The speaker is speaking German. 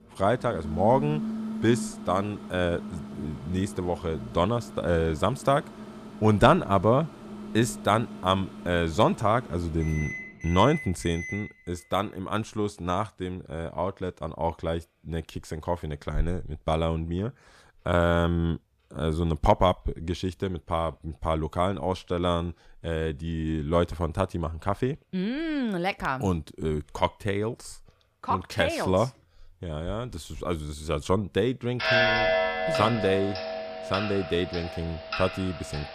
Freitag, also morgen, bis dann äh, nächste Woche Donnerstag, äh, Samstag. Und dann aber ist dann am äh, Sonntag, also den 9. 10. ist dann im Anschluss nach dem äh, Outlet dann auch gleich eine Kicks and Coffee, eine kleine mit baller und mir. Ähm, also eine Pop-Up-Geschichte mit ein paar, paar lokalen Ausstellern. Äh, die Leute von Tati machen Kaffee. Mh, mm, lecker. Und äh, Cocktails. Cocktails. Und Kessler. Ja, ja. Das ist also das ist ja halt schon Daydrinking, die Sunday. Welt. Sunday, Day Drinking, Tati, bisschen